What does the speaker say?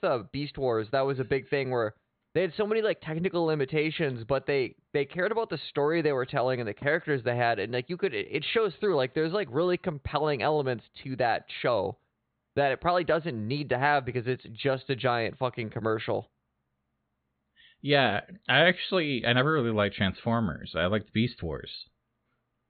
the Beast Wars, that was a big thing where they had so many like technical limitations but they they cared about the story they were telling and the characters they had and like you could it shows through like there's like really compelling elements to that show that it probably doesn't need to have because it's just a giant fucking commercial yeah i actually i never really liked transformers i liked beast wars